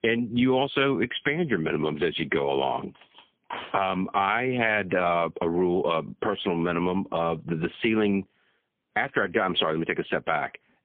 and you also expand your minimums as you go along. Um, I had uh, a rule, a personal minimum of the, the ceiling after I got, I'm sorry, let me take a step back.